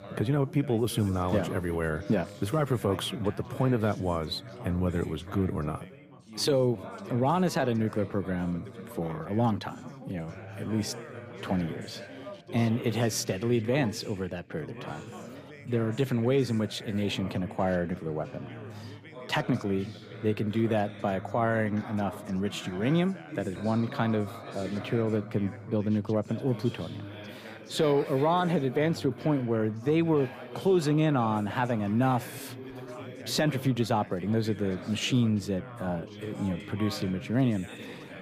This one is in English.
because you know people assume knowledge yeah. everywhere, yeah. describe for folks what the point of that was and whether it was good or not. So Iran has had a nuclear program for a long time, you know, at least 20 years. And it has steadily advanced over that period of time. There are different ways in which a nation can acquire a nuclear weapon. Technically, they can do that by acquiring enough enriched uranium. That is one kind of uh, material that can build a nuclear weapon, or plutonium. So, Iran had advanced to a point where they were closing in on having enough centrifuges operating. Those are the machines that uh, you know produce the enriched uranium,